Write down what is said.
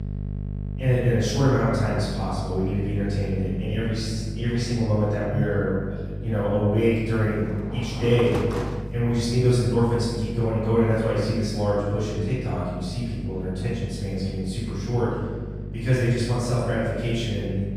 in a, in a short amount of time as possible we need to be entertained in in every every single moment that we are you know awake during each day and we just need those endorphins to keep going and going and that's why you see this large push in tiktok and you see people in their attention spans getting super short because they just want self gratification and